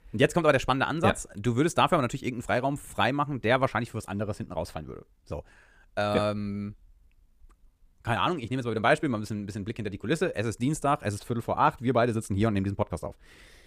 Und jetzt kommt aber der spannende Ansatz. Ja. Du würdest dafür aber natürlich irgendeinen Freiraum freimachen, der wahrscheinlich für was anderes hinten rausfallen würde. So. Ähm, ja. Keine Ahnung, ich nehme jetzt mal wieder ein Beispiel, Mal ein bisschen, bisschen Blick hinter die Kulisse. Es ist Dienstag, es ist Viertel vor acht, wir beide sitzen hier und nehmen diesen Podcast auf.